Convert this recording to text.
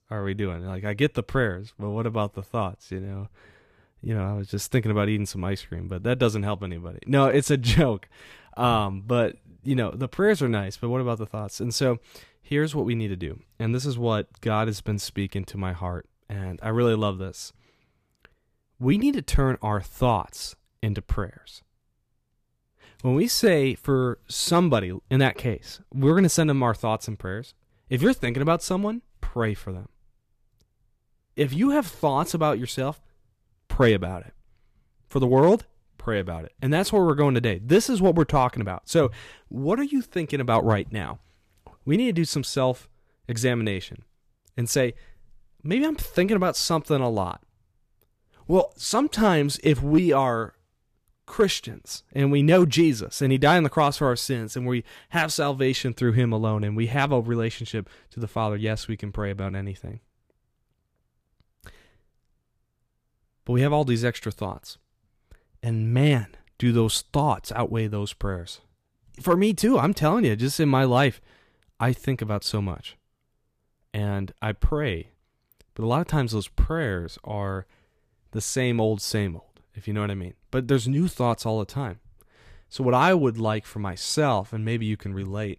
are we doing?" Like I get the prayers, but what about the thoughts, you know? you know i was just thinking about eating some ice cream but that doesn't help anybody no it's a joke um, but you know the prayers are nice but what about the thoughts and so here's what we need to do and this is what god has been speaking to my heart and i really love this we need to turn our thoughts into prayers when we say for somebody in that case we're going to send them our thoughts and prayers if you're thinking about someone pray for them if you have thoughts about yourself Pray about it. For the world, pray about it. And that's where we're going today. This is what we're talking about. So, what are you thinking about right now? We need to do some self examination and say, maybe I'm thinking about something a lot. Well, sometimes if we are Christians and we know Jesus and he died on the cross for our sins and we have salvation through him alone and we have a relationship to the Father, yes, we can pray about anything. we have all these extra thoughts and man do those thoughts outweigh those prayers for me too i'm telling you just in my life i think about so much and i pray but a lot of times those prayers are the same old same old if you know what i mean but there's new thoughts all the time so what i would like for myself and maybe you can